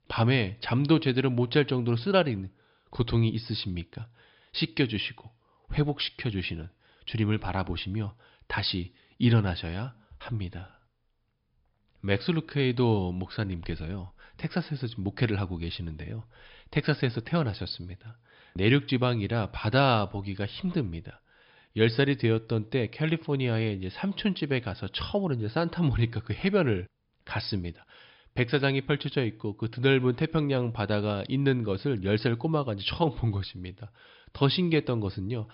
밤에 잠도 제대로 못잘 정도로 쓰라린 고통이 있으십니까? 씻겨주시고 회복시켜 주시는 주님을 바라보시며 다시 일어나셔야 합니다. 맥스루케이도 목사님께서요 텍사스에서 지금 목회를 하고 계시는데요. 텍사스에서 태어나셨습니다. 내륙지방이라 바다 보기가 힘듭니다. 열 살이 되었던 때 캘리포니아에 삼촌 집에 가서 처음으로 산타모니카그 해변을 갔습니다. 백사장이 펼쳐져 있고 그 드넓은 태평양 바다가 있는 것을 열살 꼬마가 이제 처음 본 것입니다. 더 신기했던 것은요